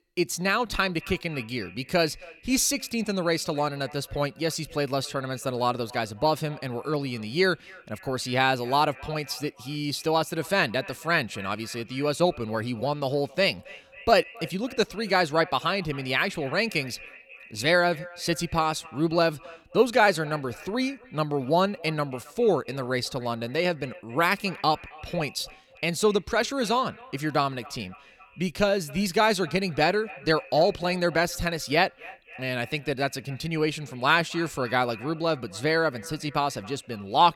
it's now time to kick into gear because he's 16th in the race to London at this point. Yes, he's played less tournaments than a lot of those guys above him and were early in the year. And of course, he has a lot of points that he still has to defend at the French and obviously at the US Open, where he won the whole thing. But if you look at the three guys right behind him in the actual rankings, Zverev, Tsitsipas, Rublev, those guys are number three, number one, and number four in the race to London. They have been racking up points. And so the pressure is on if you're Dominic team because these guys are getting better. They're all playing their best tennis yet. And I think that that's a continuation from last year for a guy like Rublev, but Zverev and Tsitsipas have just been